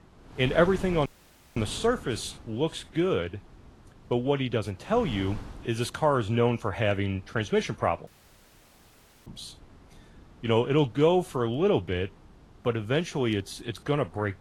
And everything on the surface looks good. But what he doesn't tell you is this car is known for having transmission problems. You know, it'll go for a little bit, but eventually it's, it's going to break